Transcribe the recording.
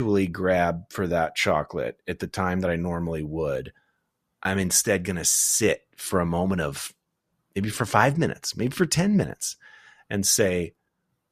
grab for that chocolate at the time that I normally would, I'm instead going to sit for a moment of maybe for five minutes, maybe for 10 minutes and say,